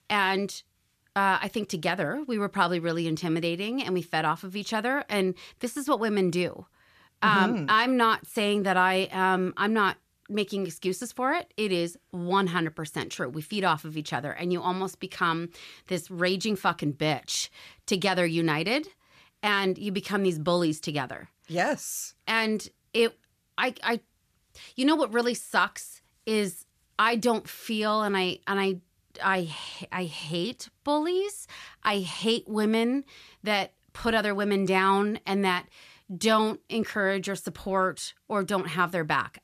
And uh, I think together we were probably really intimidating and we fed off of each other and this is what women do. Um mm-hmm. I'm not saying that I um I'm not making excuses for it. It is 100% true. We feed off of each other and you almost become this raging fucking bitch together united and you become these bullies together. Yes. And it I I you know what really sucks is I don't feel and I and I I I hate bullies. I hate women that put other women down and that don't encourage or support or don't have their back.